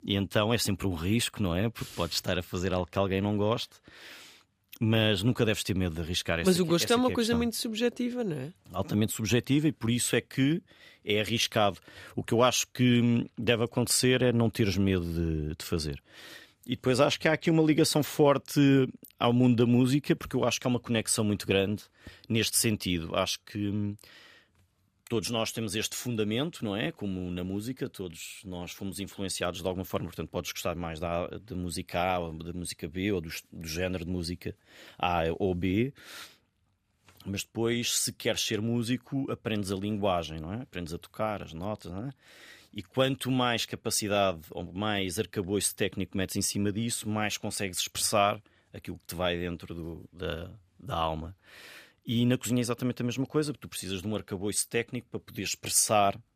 E então é sempre um risco, não é? Porque pode estar a fazer algo que alguém não goste, mas nunca deves ter medo de arriscar. Mas essa o gosto é, é uma é coisa muito subjetiva, não é? Altamente subjetiva, e por isso é que é arriscado. O que eu acho que deve acontecer é não teres medo de, de fazer. E depois acho que há aqui uma ligação forte ao mundo da música, porque eu acho que há uma conexão muito grande neste sentido. Acho que todos nós temos este fundamento, não é? Como na música, todos nós fomos influenciados de alguma forma, portanto podes gostar mais da de musical, da música B ou do, do género de música A ou B. Mas depois, se queres ser músico, aprendes a linguagem, não é? Aprendes a tocar as notas, não é? E quanto mais capacidade, ou mais arcabouço técnico metes em cima disso, mais consegues expressar aquilo que te vai dentro do, da da alma. E na cozinha é exatamente a mesma coisa, porque tu precisas de um arcabouço técnico para poder expressar